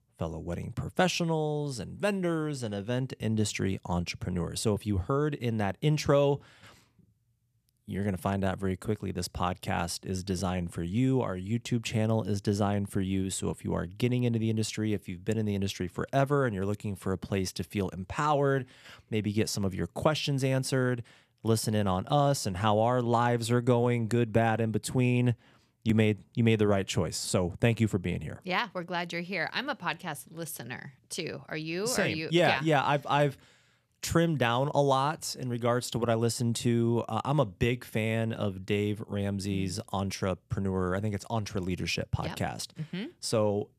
fellow wedding professionals and vendors and event industry entrepreneurs. So if you heard in that intro, you're going to find out very quickly this podcast is designed for you our youtube channel is designed for you so if you are getting into the industry if you've been in the industry forever and you're looking for a place to feel empowered maybe get some of your questions answered listen in on us and how our lives are going good bad in between you made you made the right choice so thank you for being here yeah we're glad you're here i'm a podcast listener too are you, Same. Are you yeah, yeah yeah i've i've trimmed down a lot in regards to what i listen to uh, i'm a big fan of dave ramsey's entrepreneur i think it's entre leadership podcast yep. mm-hmm. so